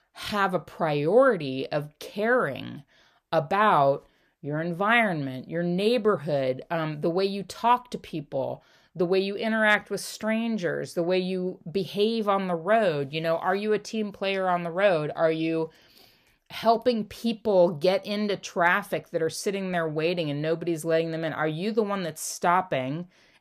have a priority of caring about your environment, your neighborhood, um, the way you talk to people the way you interact with strangers the way you behave on the road you know are you a team player on the road are you helping people get into traffic that are sitting there waiting and nobody's letting them in are you the one that's stopping